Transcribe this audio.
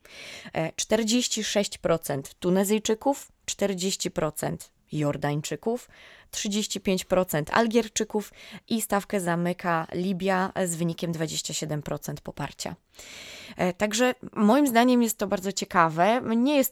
46% Tunezyjczyków, 40% Jordańczyków. 35% Algierczyków i stawkę zamyka Libia z wynikiem 27% poparcia. Także moim zdaniem jest to bardzo ciekawe. Nie jest